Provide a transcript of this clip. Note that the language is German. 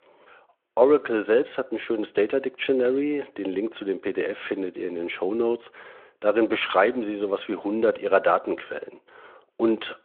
Oracle selbst hat ein schönes Data Dictionary. Den Link zu dem PDF findet ihr in den Show Notes. Darin beschreiben sie sowas wie 100 ihrer Datenquellen. Und